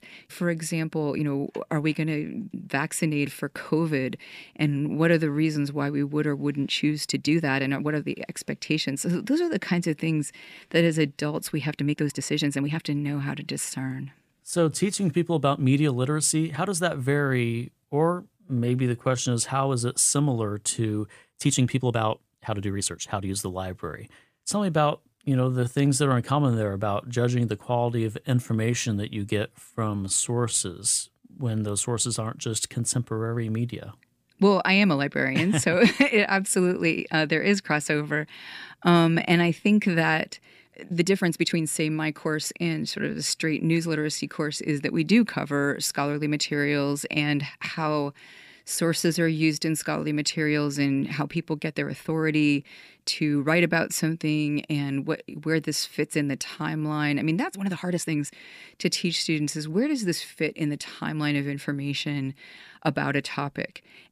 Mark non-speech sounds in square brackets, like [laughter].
for example you know are we going to vaccinate for covid and what are the reasons why we would or wouldn't choose to do that and what are the expectations so those are the kinds of things that as adults we have to make those decisions and we have to know how to discern so teaching people about media literacy, how does that vary, or maybe the question is, how is it similar to teaching people about how to do research, how to use the library? Tell me about you know the things that are in common there about judging the quality of information that you get from sources when those sources aren't just contemporary media. Well, I am a librarian, so [laughs] it, absolutely uh, there is crossover, um, and I think that. The difference between, say, my course and sort of a straight news literacy course is that we do cover scholarly materials and how sources are used in scholarly materials and how people get their authority. To write about something and what where this fits in the timeline. I mean, that's one of the hardest things to teach students is where does this fit in the timeline of information about a topic,